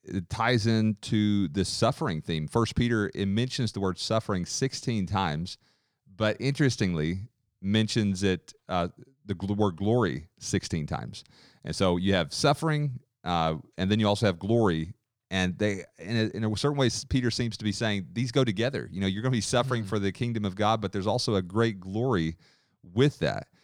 it ties into the suffering theme 1st peter it mentions the word suffering 16 times but interestingly mentions it uh, the, the word glory 16 times and so you have suffering uh, and then you also have glory and they, in a, in a certain way, Peter seems to be saying these go together. You know, you're going to be suffering mm-hmm. for the kingdom of God, but there's also a great glory with that.